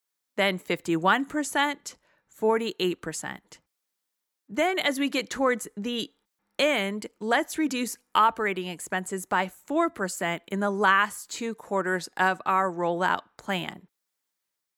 then 51%, 48%. Then as we get towards the and let's reduce operating expenses by 4% in the last two quarters of our rollout plan.